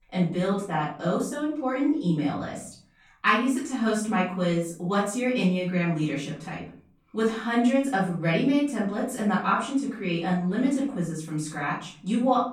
and build that oh so important email list. I use it to host my quiz What's your Enneagram Leadership Type? With hundreds of ready made templates and the option to create unlimited quizzes from scratch, you will